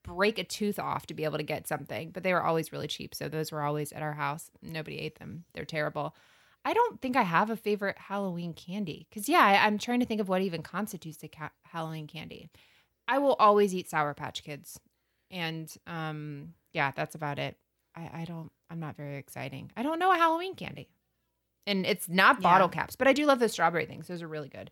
break a tooth off to be able to get something, but they were always really cheap, so those were always at our house. Nobody ate them. They're terrible. I don't think I have a favorite Halloween candy cuz yeah, I, I'm trying to think of what even constitutes a ca- Halloween candy. I will always eat sour patch kids and um yeah, that's about it. I, I don't I'm not very exciting. I don't know a Halloween candy. And it's not bottle yeah. caps, but I do love the strawberry things. Those are really good.